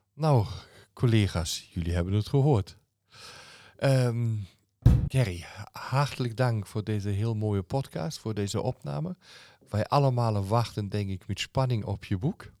Nou, collega's, jullie hebben het gehoord. Kerry, um, hartelijk dank voor deze heel mooie podcast. Voor deze opname. Wij allemaal wachten denk ik met spanning op je boek.